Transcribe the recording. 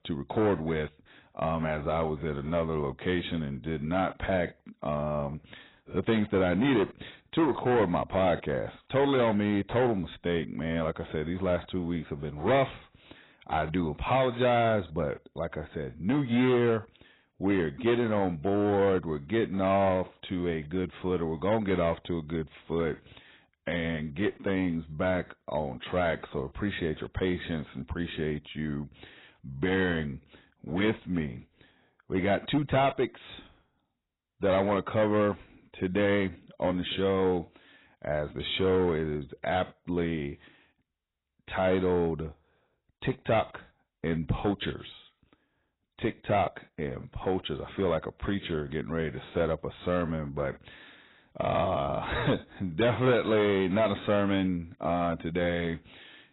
to record with um, as I was at another location and did not pack um, the things that I needed to record my podcast. Totally on me. Total mistake, man. Like I said, these last two weeks have been rough. I do apologize, but like I said, new year, we are getting on board. We're getting off to a good foot, or we're going to get off to a good foot and get things back on track. So, appreciate your patience and appreciate you bearing with me. We got two topics that I want to cover today on the show, as the show is aptly titled. TikTok and poachers. TikTok and poachers. I feel like a preacher getting ready to set up a sermon, but uh, definitely not a sermon uh, today.